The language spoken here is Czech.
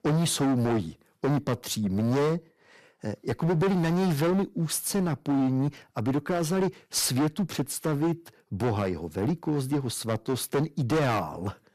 oni jsou moji, oni patří mně, jako by byli na něj velmi úzce napojení, aby dokázali světu představit Boha, jeho velikost, jeho svatost, ten ideál.